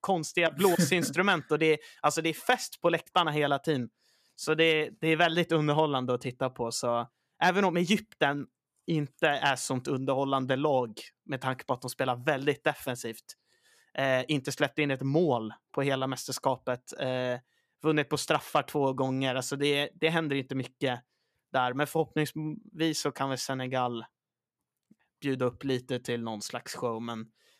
konstiga blåsinstrument. Och det, är, alltså, det är fest på läktarna hela tiden. så Det är, det är väldigt underhållande att titta på. Så, även om Egypten inte är sånt underhållande lag med tanke på att de spelar väldigt defensivt. Eh, inte släppt in ett mål på hela mästerskapet. Eh, vunnit på straffar två gånger. Alltså det, det händer inte mycket där. Men förhoppningsvis så kan väl Senegal bjuda upp lite till någon slags show. Men